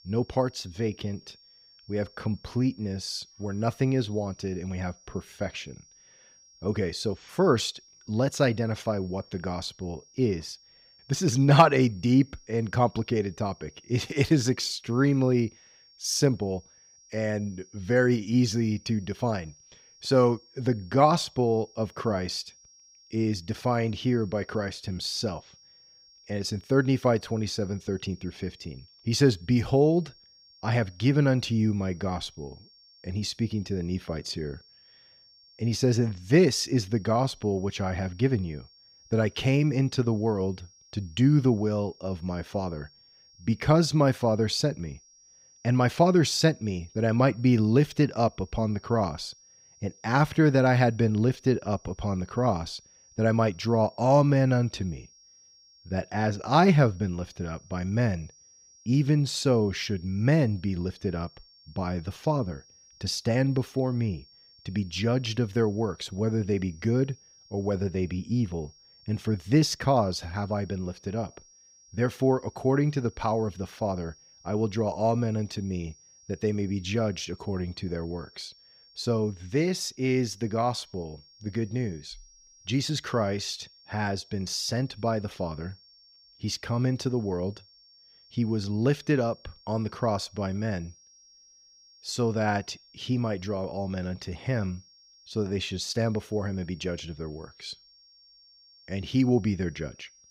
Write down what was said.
No parts vacant. We have completeness where nothing is wanted, and we have perfection. Okay, so first, let's identify what the gospel is. This is not a deep and complicated topic, it is extremely simple and very easy to define. So the gospel of Christ is defined here by Christ himself, and it's in 3 Nephi 27, 13 through 15. He says, Behold, I have given unto you my gospel. And he's speaking to the Nephites here. And he says, And this is the gospel which I have given you that I came into the world to do the will of my Father, because my Father sent me. And my Father sent me that I might be lifted up upon the cross. And after that I had been lifted up upon the cross, that I might draw all men unto me, that as I have been lifted up by men, even so should men be lifted up by the Father to stand before me, to be judged of their works, whether they be good or whether they be evil. And for this cause have I been lifted up. Therefore, according to the power of the Father, I will draw all men unto me, that they may be judged according to their works. So, this is the gospel, the good news. Jesus Christ has been sent by the Father, He's come into the world. He was lifted up on the cross by men so that he might draw all men unto him, so that they should stand before him and be judged of their works. And he will be their judge,